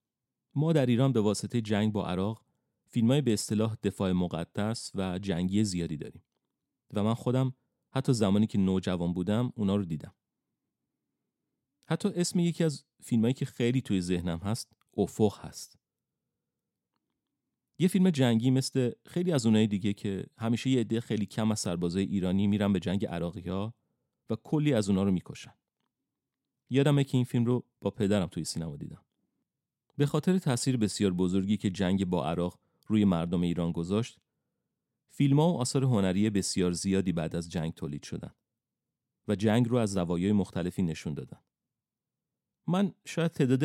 ما در ایران به واسطه جنگ با عراق فیلم های به اصطلاح دفاع مقدس و جنگی زیادی داریم و من خودم حتی زمانی که نوجوان بودم اونا رو دیدم حتی اسم یکی از فیلمهایی که خیلی توی ذهنم هست افق هست یه فیلم جنگی مثل خیلی از اونای دیگه که همیشه یه عده خیلی کم از سربازای ایرانی میرن به جنگ عراقی ها و کلی از اونا رو میکشن یادمه که این فیلم رو با پدرم توی سینما دیدم به خاطر تاثیر بسیار بزرگی که جنگ با عراق روی مردم ایران گذاشت، فیلم‌ها و آثار هنری بسیار زیادی بعد از جنگ تولید شدند و جنگ رو از های مختلفی نشون دادن. من شاید تعداد